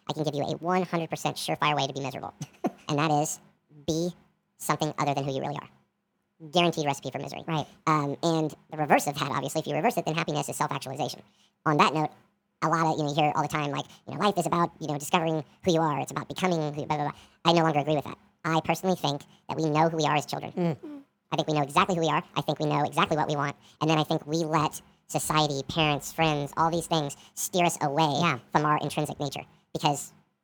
i can give you a 100% surefire way to be miserable and that is be something other than who you really are guaranteed recipe for misery right um, and the reverse of that obviously if you reverse it then happiness is self-actualization on that note, a lot of you know you hear all the time like, you know, life is about you know discovering who you are, It's about becoming who you, blah, blah blah. I no longer agree with that. I personally think that we know who we are as children. Mm. Mm-hmm. I think we know exactly who we are. I think we know exactly what we want. And then I think we let society, parents, friends, all these things steer us away. Yeah from our intrinsic nature because